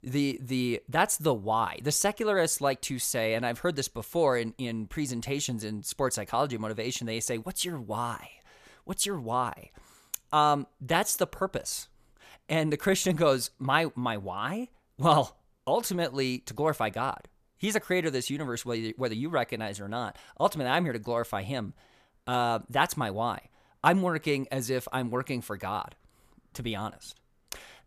the the that's the why the secularists like to say and i've heard this before in, in presentations in sports psychology motivation they say what's your why what's your why um that's the purpose and the christian goes my my why well ultimately to glorify god he's a creator of this universe whether you recognize it or not ultimately i'm here to glorify him uh that's my why i'm working as if i'm working for god to be honest